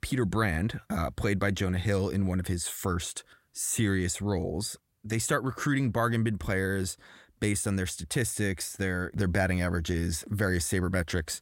Peter brand uh, played by Jonah Hill in one of his first serious roles they start recruiting bargain bid players based on their statistics their their batting averages various saber metrics